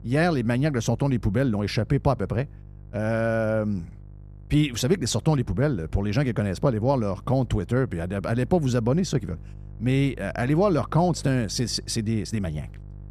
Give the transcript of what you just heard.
Hier, les maniaques de le Sortons les poubelles n'ont échappé pas à peu près. Euh, puis vous savez que les Sortons les poubelles, pour les gens qui ne connaissent pas, allez voir leur compte Twitter, puis allez, allez pas vous abonner, c'est ça qu'ils veulent. Mais euh, allez voir leur compte, c'est, un, c'est, c'est, des, c'est des maniaques.